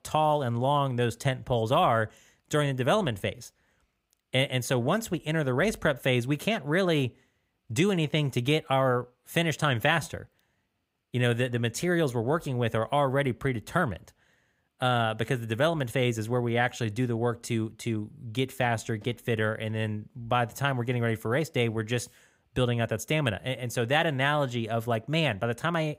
tall and long those tent poles are during the development phase. And, and so once we enter the race prep phase, we can't really do anything to get our finish time faster. You know, the, the materials we're working with are already predetermined. Uh, because the development phase is where we actually do the work to, to get faster, get fitter. And then by the time we're getting ready for race day, we're just building out that stamina. And, and so that analogy of like, man, by the time I